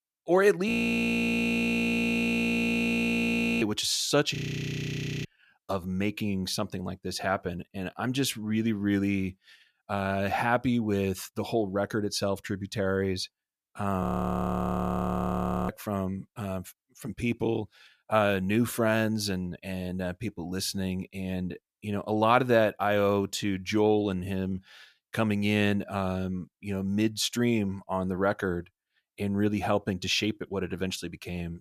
or at least way, which is such of making something like this happen, and I'm just really, really uh happy with the whole record itself. Tributaries. Um, feedback from uh, f- from people, uh, new friends, and and uh, people listening. And you know, a lot of that I owe to Joel and him coming in, um, you know, midstream on the record and really helping to shape it what it eventually became.